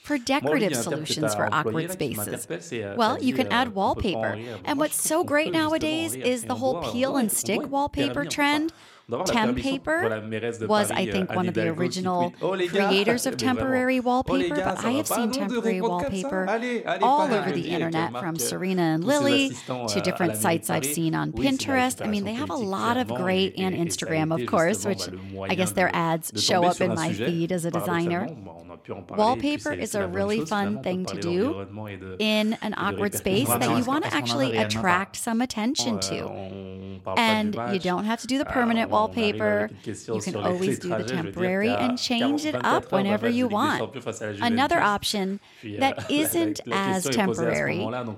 For decorative solutions for awkward spaces? Well, you can add wallpaper. And what's so great nowadays is the whole peel and stick wallpaper trend. Tempaper was, I think, one of the original creators of temporary wallpaper, but I have seen temporary wallpaper all over the internet from Serena and Lily to different sites I've seen on Pinterest. I mean, they have a lot of great and Instagram, of course, which I guess their ads show up in my feed as a designer. Wallpaper is a really fun thing to do in an awkward space that you want to actually attract some attention to. And you don't have to do the permanent wallpaper. You can always do the temporary and change it up whenever you want. Another option that isn't as temporary,